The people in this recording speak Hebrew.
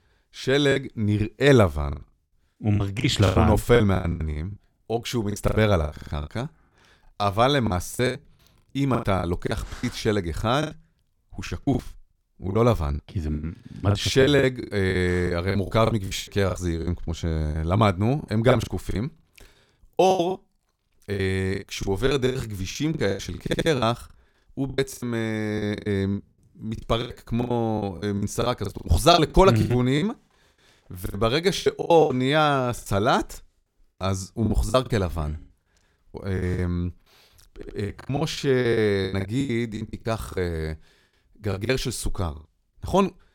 שלג נראה לבן. הוא מרגיש כשהוא לבן. כשהוא נופל מהעננים, או כשהוא מצטבר על הקרקע, אבל למעשה, אם אתה לוקח פתית שלג אחד, הוא שקוף, הוא לא לבן. כי זה... מה זה שקוף? שלג, אה, הרי מורכב מכבישי קרח זעירים, כמו שלמדנו, הם גם שקופים. אור, אה, כשהוא עובר דרך כבישים כאלה של קרח, הוא בעצם אה, אה, מתפרק, כמו אה, מנסרה כזאת, הוא מוחזר לכל הכיוונים, וברגע שאור נהיה סלט, אז הוא מוחזר כלבן. כמו שנגיד, אם תיקח גרגר של סוכר, נכון?